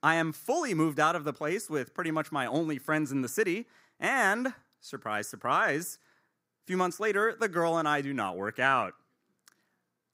I am fully moved out of the place with pretty much my only friends in the city. And surprise, surprise, a few months later, the girl and I do not work out.